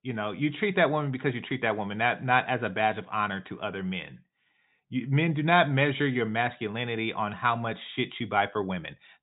You know, you treat that woman because you treat that woman not not as a badge of honor to other men. you men do not measure your masculinity on how much shit you buy for women.